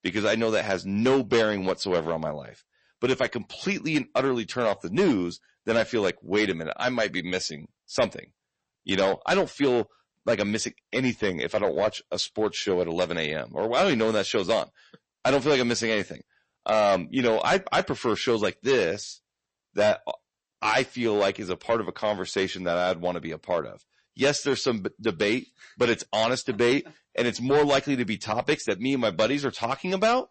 because i know that has no bearing whatsoever on my life but if i completely and utterly turn off the news then i feel like wait a minute i might be missing something you know i don't feel like I'm missing anything if I don't watch a sports show at 11 a.m. Or I don't even know when that show's on. I don't feel like I'm missing anything. um You know, I I prefer shows like this that I feel like is a part of a conversation that I'd want to be a part of. Yes, there's some b- debate, but it's honest debate, and it's more likely to be topics that me and my buddies are talking about.